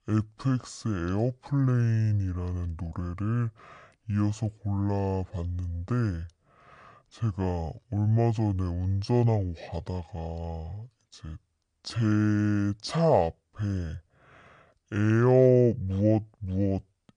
FX 에어플레인이라는 노래를 이어서 골라봤는데 제가 얼마 전에 운전하고 가다가 이제 제차 앞에 에어 무엇